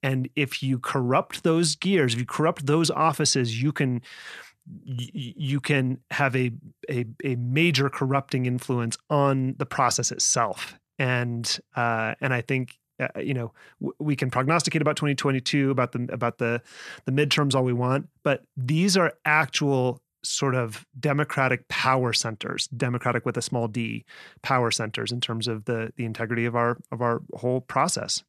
and if you corrupt those gears, if you corrupt those offices, you can you can have a a, a major corrupting influence on the process itself. And uh, and I think uh, you know w- we can prognosticate about twenty twenty two about the about the the midterms all we want, but these are actual sort of democratic power centers democratic with a small d power centers in terms of the the integrity of our of our whole process